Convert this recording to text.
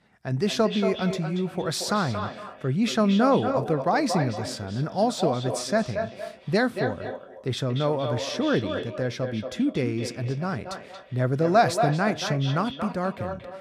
And this shall be unto you for a sign, for ye shall know of the rising of the sun, and also of its setting. Therefore, they shall know of a surety that there shall be two days and a night. Nevertheless, the night shall not be darkened,